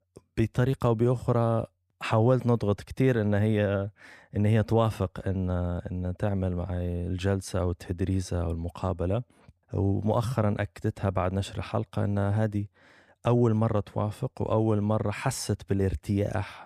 او باخرى حاولت نضغط كثير ان هي ان هي توافق ان ان تعمل معي الجلسه او تدريزها او المقابله ومؤخرا اكدتها بعد نشر الحلقه انها هذه اول مره توافق واول مره حست بالارتياح